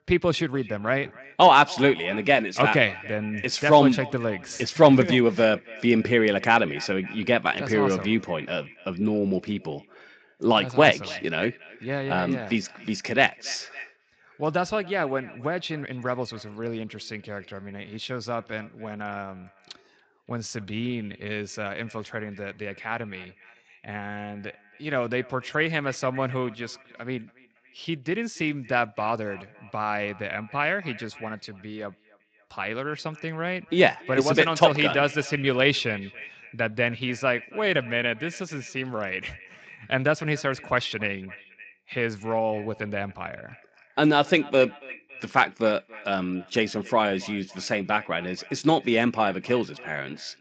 people should read them right oh absolutely and again it's okay that, then it's definitely from check the legs it's from the view of the, the Imperial Academy so you get that That's imperial awesome. viewpoint of, of normal people like That's Wedge awesome. you know yeah, yeah, um, yeah these these cadets well, that's like yeah. When Wedge in, in Rebels was a really interesting character. I mean, he shows up and when um, when Sabine is uh, infiltrating the the academy, and you know they portray him as someone who just—I mean—he didn't seem that bothered by the Empire. He just wanted to be a pilot or something, right? Yeah. But it wasn't until he gun. does the simulation that then he's like, "Wait a minute, this doesn't seem right," and that's when he starts questioning his role within the Empire. And I think the the fact that um, Jason Fryers used the same background is it's not the Empire that kills his parents;